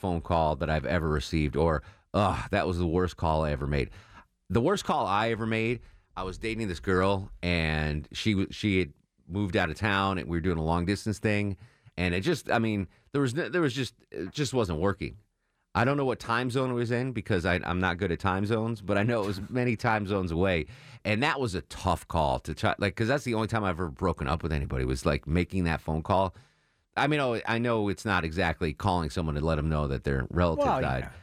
phone call that I've ever received, or, oh, that was the worst call I ever made. The worst call I ever made. I was dating this girl, and she she had moved out of town, and we were doing a long distance thing, and it just, I mean, there was no, there was just it just wasn't working. I don't know what time zone it was in because I, I'm not good at time zones, but I know it was many time zones away. And that was a tough call to try, like, because that's the only time I've ever broken up with anybody was like making that phone call. I mean, I know it's not exactly calling someone to let them know that their relative well, died, you